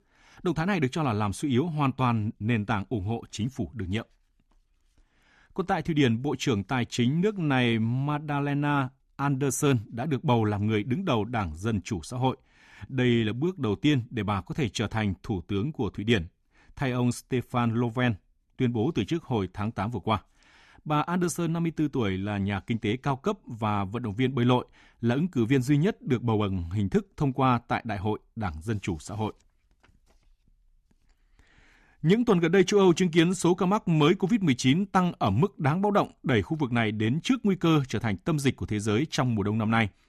Động thái này được cho là làm suy yếu hoàn toàn nền tảng ủng hộ chính phủ được nhiệm. Còn tại Thụy Điển, Bộ trưởng Tài chính nước này Madalena Anderson đã được bầu làm người đứng đầu Đảng Dân Chủ Xã hội. Đây là bước đầu tiên để bà có thể trở thành thủ tướng của Thụy Điển. Thay ông Stefan Löfven tuyên bố từ trước hồi tháng 8 vừa qua. Bà Anderson, 54 tuổi, là nhà kinh tế cao cấp và vận động viên bơi lội, là ứng cử viên duy nhất được bầu bằng hình thức thông qua tại Đại hội Đảng Dân Chủ Xã hội. Những tuần gần đây, châu Âu chứng kiến số ca mắc mới COVID-19 tăng ở mức đáng báo động, đẩy khu vực này đến trước nguy cơ trở thành tâm dịch của thế giới trong mùa đông năm nay,